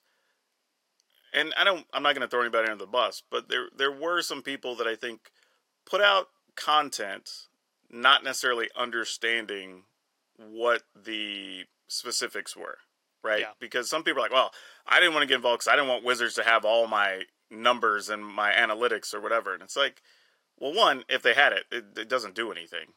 and I don't I'm not going to throw anybody under the bus, but there there were some people that I think put out content not necessarily understanding what the specifics were, right? Yeah. Because some people are like, well, I didn't want to get involved cuz I didn't want Wizards to have all my numbers and my analytics or whatever. And it's like, well, one if they had it, it, it doesn't do anything.